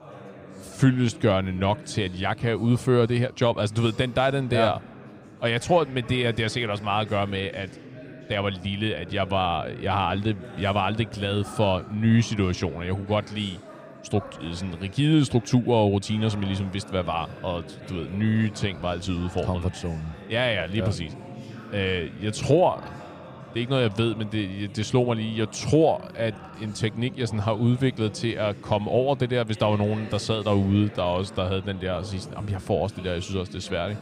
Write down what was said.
fyldestgørende nok til, at jeg kan udføre det her job. Altså, du ved, den, der den der. Ja. Og jeg tror, at med det, at det har sikkert også meget at gøre med, at da jeg var lille, at jeg var, jeg har aldrig, jeg var aldrig glad for nye situationer. Jeg kunne godt lide strukt, sådan rigide strukturer og rutiner, som jeg ligesom vidste hvad det var og du ved, nye ting var altid ude for Ja, ja, lige ja. præcis. Øh, jeg tror, det er ikke noget jeg ved, men det, det slår mig lige. Jeg tror, at en teknik jeg sådan har udviklet til at komme over det der, hvis der var nogen, der sad derude, der også der havde den der, og siger sådan jeg får også det der, jeg synes også det er svært.